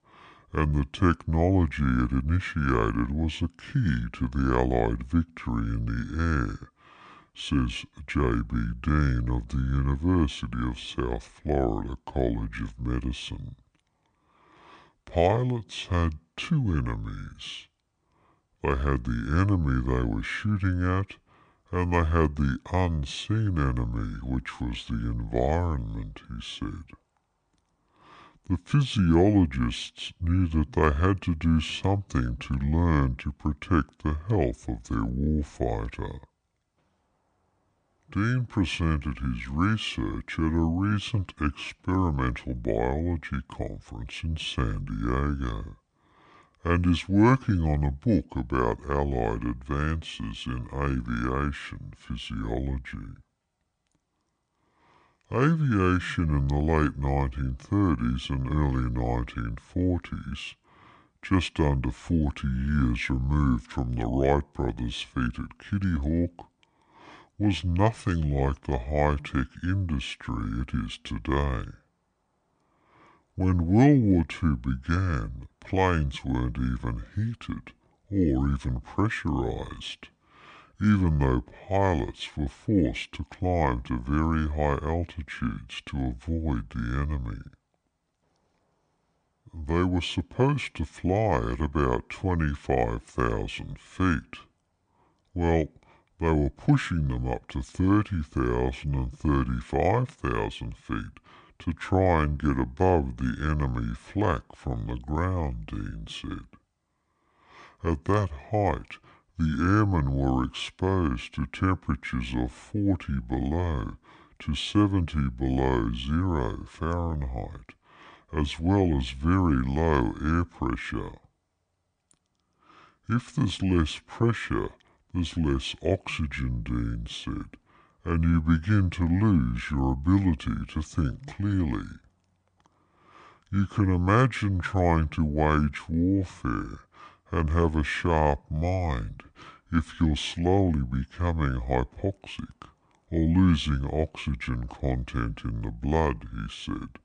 and the technology it initiated, was a key to the Allied victory in the air, says J.B. Dean of the University of South Florida College of Medicine. Pilots had two enemies. They had the enemy they were shooting at, and they had the unseen enemy, which was the environment, he said. The physiologists knew that they had to do something to learn to protect the health of their warfighter. Dean presented his research at a recent experimental biology conference in San Diego, and is working on a book about Allied advances in aviation physiology. Aviation in the late 1930s and early 1940s, just under 40 years removed from the Wright brothers' feet at Kitty Hawk, was nothing like the high tech industry it is today when world war ii began planes weren't even heated or even pressurized even though pilots were forced to climb to very high altitudes to avoid the enemy. they were supposed to fly at about twenty five thousand feet well they were pushing them up to thirty thousand and thirty five thousand feet to try and get above the enemy flak from the ground dean said. At that height, the airmen were exposed to temperatures of 40 below to 70 below zero Fahrenheit, as well as very low air pressure. If there's less pressure, there's less oxygen, Dean said, and you begin to lose your ability to think clearly. You can imagine trying to wage warfare and have a sharp mind if you're slowly becoming hypoxic or losing oxygen content in the blood, he said.